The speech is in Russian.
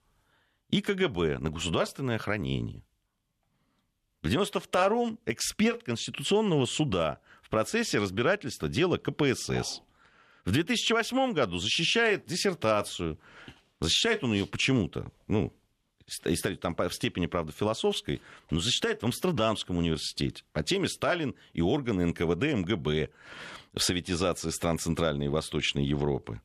и КГБ на государственное хранение. В 92-м эксперт Конституционного суда в процессе разбирательства дела КПСС. В 2008 году защищает диссертацию. Защищает он ее почему-то. Ну, там, в степени, правда, философской. Но защищает в Амстердамском университете. По теме Сталин и органы НКВД, МГБ. В советизации стран Центральной и Восточной Европы.